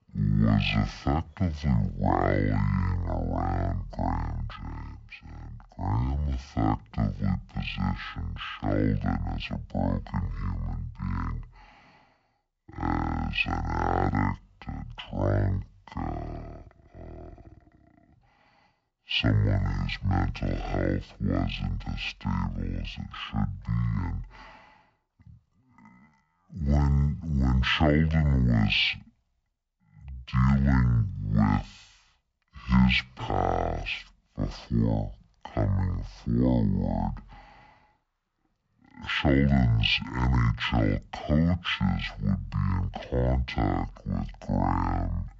was effectively rallying around Graham James and Graham effectively positioned Sheldon as a broken human being. As an addict, a drunk, uh, uh, someone whose mental health wasn't as stable as it should be, and when when Sheldon was dealing with his past before coming forward, Sheldon's NHL coaches would be in contact with Graham,